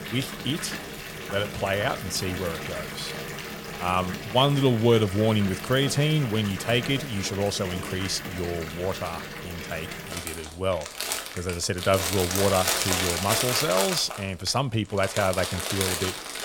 with it, let it play out and see where it goes. Um, one little word of warning with creatine when you take it, you should also increase your water intake with it as well. Because, as I said, it does draw water to your muscle cells. And for some people, that's how they can feel a bit